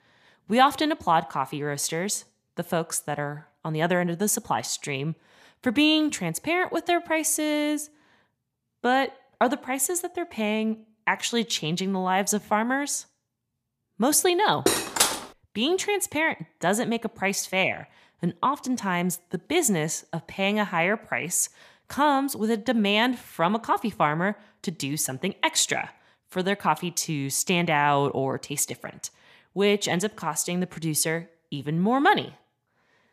We often applaud coffee roasters, the folks that are on the other end of the supply stream, for being transparent with their prices. But are the prices that they're paying actually changing the lives of farmers? Mostly no. Being transparent doesn't make a price fair. And oftentimes, the business of paying a higher price comes with a demand from a coffee farmer to do something extra for their coffee to stand out or taste different, which ends up costing the producer even more money.